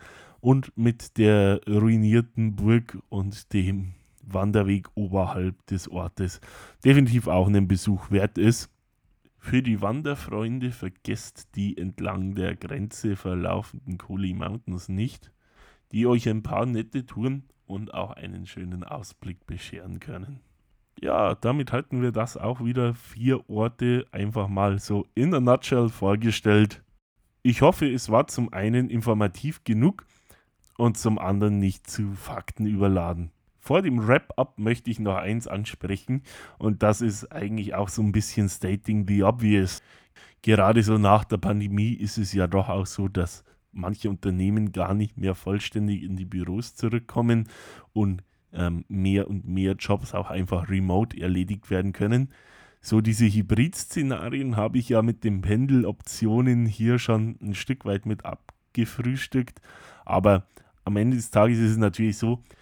und mit der ruinierten Burg und dem Wanderweg oberhalb des Ortes definitiv auch einen Besuch wert ist. Für die Wanderfreunde vergesst die entlang der Grenze verlaufenden Coley Mountains nicht, die euch ein paar nette Touren. Und auch einen schönen Ausblick bescheren können. Ja, damit halten wir das auch wieder vier Orte einfach mal so in der nutshell vorgestellt. Ich hoffe, es war zum einen informativ genug und zum anderen nicht zu Fakten überladen. Vor dem Wrap-up möchte ich noch eins ansprechen und das ist eigentlich auch so ein bisschen stating the obvious. Gerade so nach der Pandemie ist es ja doch auch so, dass. Manche Unternehmen gar nicht mehr vollständig in die Büros zurückkommen und ähm, mehr und mehr Jobs auch einfach remote erledigt werden können. So diese Hybrid-Szenarien habe ich ja mit den Pendeloptionen hier schon ein Stück weit mit abgefrühstückt. Aber am Ende des Tages ist es natürlich so,